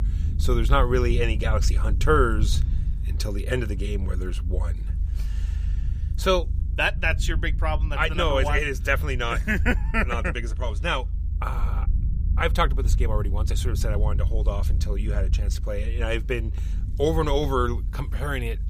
so there's not really any galaxy hunters until the end of the game where there's one so that that's your big problem that's i know it is definitely not, not the biggest of problems now uh, i've talked about this game already once i sort of said i wanted to hold off until you had a chance to play it and i've been over and over, comparing it